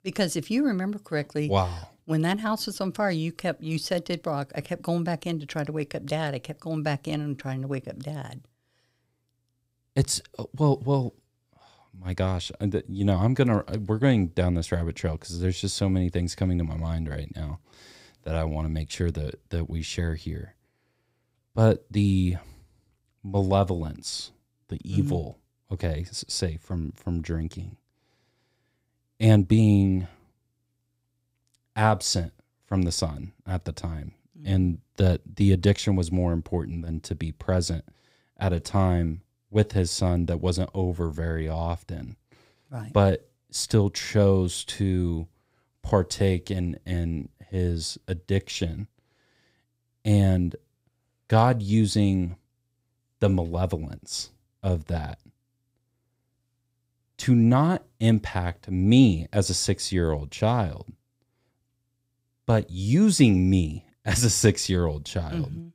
because if you remember correctly wow when that house was on fire you kept you said to brock i kept going back in to try to wake up dad i kept going back in and trying to wake up dad it's well well oh my gosh you know i'm gonna we're going down this rabbit trail because there's just so many things coming to my mind right now that i want to make sure that that we share here but the malevolence the mm. evil okay safe from from drinking and being absent from the son at the time mm-hmm. and that the addiction was more important than to be present at a time with his son that wasn't over very often right. but still chose to partake in in his addiction and god using the malevolence of that to not impact me as a 6-year-old child but using me as a 6-year-old child